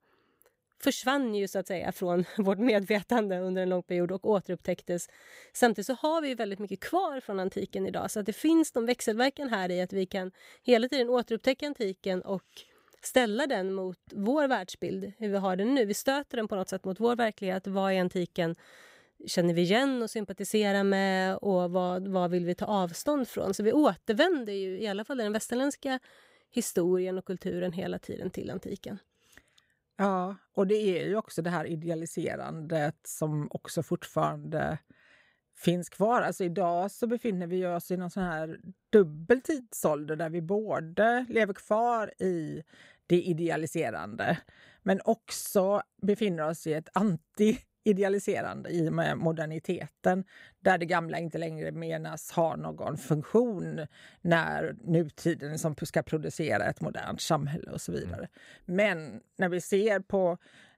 försvann ju så att säga från vårt medvetande under en lång period och återupptäcktes. Samtidigt så har vi ju väldigt mycket kvar från antiken idag. Så att det finns de växelverken här i att vi kan hela tiden återupptäcka antiken och ställa den mot vår världsbild, hur vi har den nu. Vi stöter den på något sätt mot vår verklighet. Vad i antiken känner vi igen och sympatiserar med? och vad, vad vill vi ta avstånd från? Så vi återvänder ju i alla fall i den västerländska historien och kulturen hela tiden till antiken. Ja, och det är ju också det här idealiserandet som också fortfarande finns kvar. Alltså idag så befinner vi oss i någon sån här dubbeltidsålder där vi både lever kvar i det idealiserande men också befinner oss i ett anti idealiserande i moderniteten, där det gamla inte längre menas ha någon funktion när nutiden som ska producera ett modernt samhälle och så vidare. Men när vi ser på